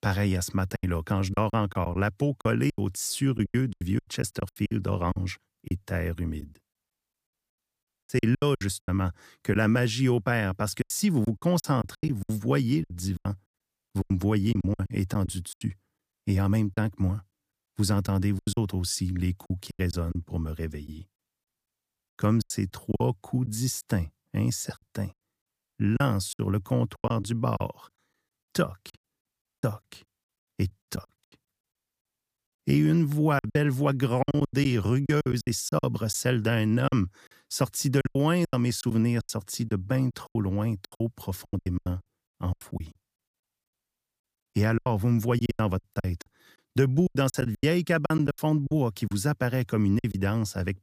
Pareil à ce matin-là, quand je dors encore, la peau collée au tissu rugueux du vieux Chesterfield orange et terre humide. C'est là, justement, que la magie opère, parce que si vous vous concentrez, vous voyez le divan, vous me voyez moi étendu dessus, et en même temps que moi, vous entendez vous autres aussi les coups qui résonnent pour me réveiller. Comme ces trois coups distincts, incertains, lents sur le comptoir du bord. Toc, toc et toc. Et une voix, belle voix grondée, rugueuse et sobre, celle d'un homme, sorti de loin dans mes souvenirs, sorti de bien trop loin, trop profondément, enfoui. « Et alors, vous me voyez dans votre tête. » Debout dans cette vieille cabane de fond de bois qui vous apparaît comme une évidence, avec